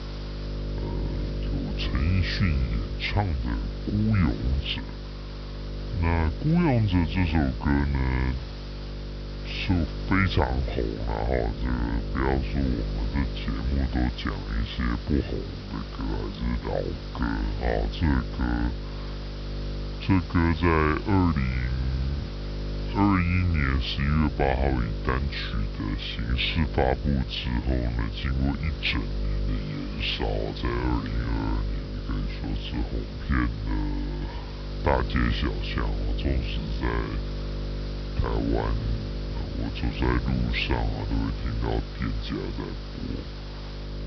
，呃，由陈奕迅演唱的《孤勇者》。那《孤勇者》这首歌呢？就非常红了哈！这个不要说，我们这节目都讲一些不红的歌，还是老歌哈。这歌、個、这歌、個、在二零二一年十一月八号以单曲的形式发布之后呢，经过一整年的延烧，在二零二二年可以说是红遍了大街小巷啊。纵使在台湾，我走在路上啊，都会听到店家在播